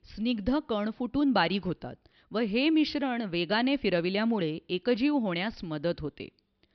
स्निग्ध कण फुटून बारीक होतात व हे मिश्रण वेगाने फिरविल्यामुळे एकजीव होण्यास मदत होते